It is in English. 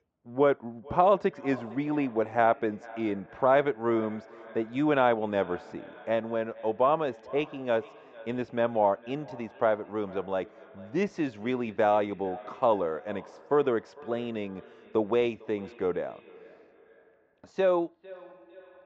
What politics is really what happens in private rooms that you and I will never see, and when Obama is taking us in this memoir into these private rooms, I'm like, this is really valuable color and ex- further explaining the way things go down. So,